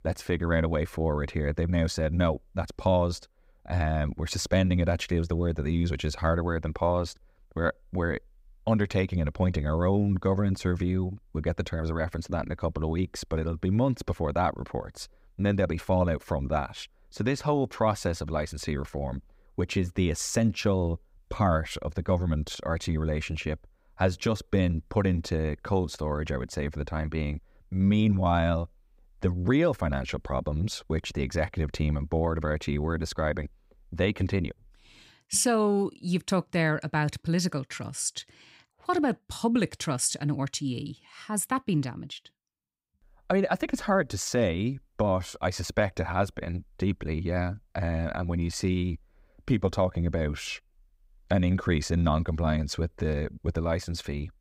let's figure out a way forward here. They've now said, no, that's paused. Um, we're suspending it, actually is the word that they use, which is harder word than paused. We're, we're undertaking and appointing our own governance review. We'll get the terms of reference to that in a couple of weeks, but it'll be months before that reports. And then there'll be fallout from that. So this whole process of licensee reform, which is the essential part of the government-RT relationship, has just been put into cold storage, I would say, for the time being. Meanwhile, the real financial problems, which the executive team and board of RTE were describing, they continue. So you've talked there about political trust. What about public trust and RTE? Has that been damaged? I mean, I think it's hard to say, but I suspect it has been deeply, yeah. Uh, and when you see people talking about an increase in non-compliance with the with the license fee.